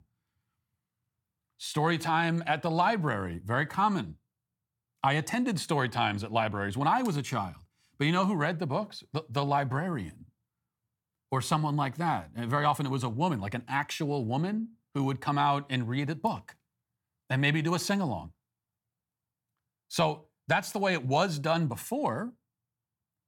Story time at the library, very common. I attended story times at libraries when I was a child. But you know who read the books? The, the librarian, or someone like that. And very often it was a woman, like an actual woman, who would come out and read a book, and maybe do a sing along. So that's the way it was done before